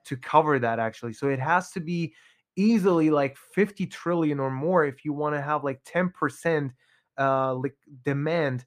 to cover that actually so it has to be easily like 50 trillion or more if you want to have like 10% uh, like demand